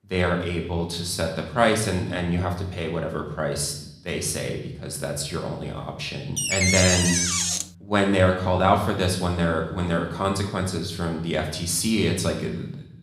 they are able to set the price and and you have to pay whatever price they say because that's your only option. And then when they are called out for this, when they when there are consequences from the FTC, it's like